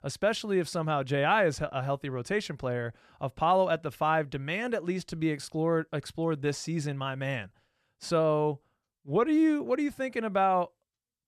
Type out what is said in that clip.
especially if somehow JI is a healthy rotation player, of Paulo at the five demand at least to be explored, explored this season, my man. So, what are you, what are you thinking about?"